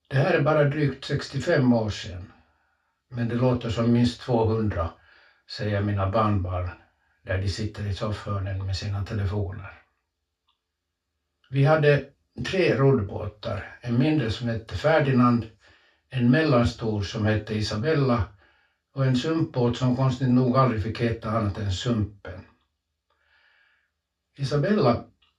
Det här är bara drygt 65 år sedan, men det låter som minst 200 säger mina barnbarn där de sitter i soffhörnen med sina telefoner. Vi hade tre roddbåtar. En mindre som hette Ferdinand, en mellanstor som hette Isabella och en sumpbåt som konstigt nog aldrig fick heta annat än Sumpen. Isabella